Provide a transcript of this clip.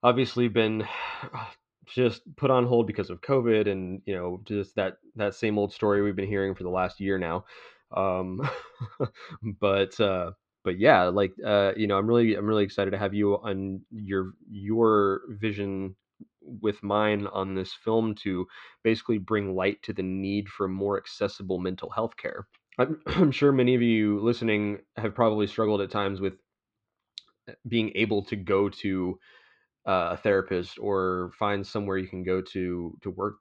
obviously been just put on hold because of COVID, and you know, just that that same old story we've been hearing for the last year now, um, but. Uh, but yeah, like uh, you know, I'm really, I'm really excited to have you on your your vision with mine on this film to basically bring light to the need for more accessible mental health care. I'm, I'm sure many of you listening have probably struggled at times with being able to go to a therapist or find somewhere you can go to to work